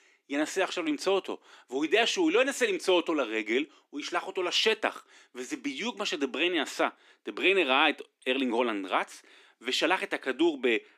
ינסה עכשיו למצוא אותו. והוא יודע שהוא לא ינסה למצוא אותו לרגל, הוא ישלח אותו לשטח. וזה בדיוק מה שדה בריינה עשה. דה בריינה ראה את ארלינג הולנד רץ, ושלח את הכדור